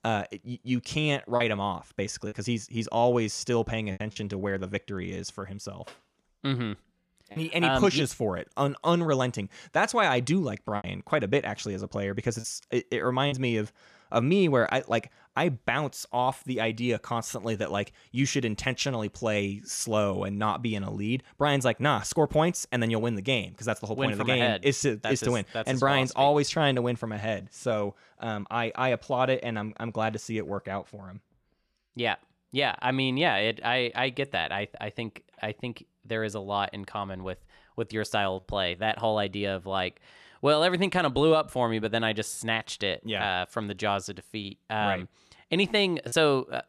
y- you can't write him off basically because he's he's always still paying attention to where the victory is for himself, mm-hmm. and he and he um, pushes you- for it un- unrelenting. That's why I do like Brian quite a bit actually as a player because it's it, it reminds me of. Of Me, where I like I bounce off the idea constantly that like you should intentionally play slow and not be in a lead. Brian's like, nah, score points and then you'll win the game because that's the whole win point of the game ahead. is to, that's is his, to win. That's and Brian's philosophy. always trying to win from ahead, so um, I, I applaud it and I'm, I'm glad to see it work out for him, yeah, yeah. I mean, yeah, it, I, I get that. I, I think, I think there is a lot in common with, with your style of play, that whole idea of like well everything kind of blew up for me but then i just snatched it yeah. uh, from the jaws of defeat um, right. anything so uh,